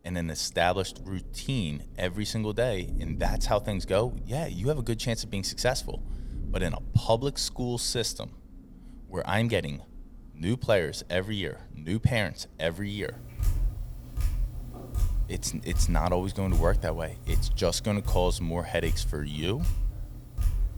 and an established routine every single day, and that's how things go. Yeah, you have a good chance of being successful. But in a public school system where I'm getting new players every year, new parents every year, it's it's not always going to work that way. It's just gonna cause more headaches for you,